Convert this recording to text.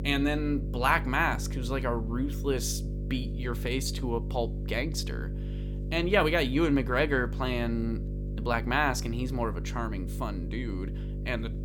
and then black mask who's like a ruthless beat your face to a pulp gangster and yeah we got ewan mcgregor playing the black mask and he's more of a charming fun dude and the